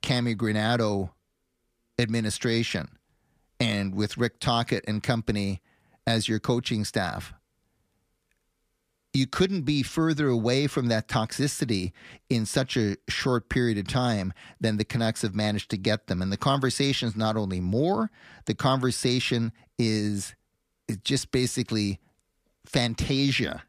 Cami Granado administration, and with Rick Tockett and company as your coaching staff. You couldn't be further away from that toxicity in such a short period of time than the Canucks have managed to get them. And the conversation is not only more; the conversation is just basically fantasia